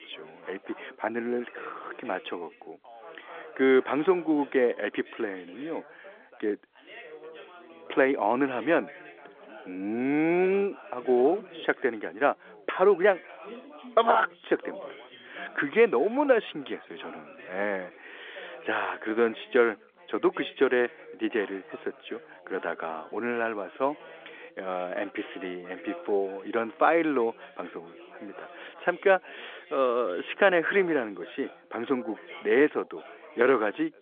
LP 바늘을 렇게 맞춰 갖고 그 방송국의 LP 플레이는요, 이게 플레이 언을 하면 음 하고 시작되는 게 아니라 바로 그냥 빠박 시작됩니다. 그게 너무나 신기했어요. 저는. 예. 자 그러던 시절. 저도 그 시절에 DJ를 했었죠. 그러다가 오늘날 와서 mp3, mp4 이런 파일로 방송을 합니다. 참가 어, 시간의 흐름이라는 것이 방송국 내에서도 여러 가지